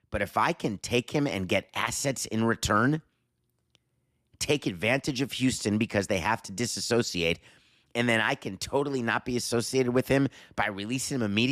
But if I can take him and get assets in return, take advantage of Houston because they have to disassociate, and then I can totally not be associated with him by releasing him